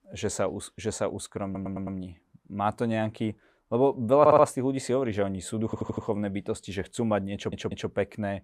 že sa, us, že sa uskromní? Má to nejaký... Lebo veľa z tých ľudí si hovorí, že oni sú duchovné bytosti, že chcú mať niečo pekné,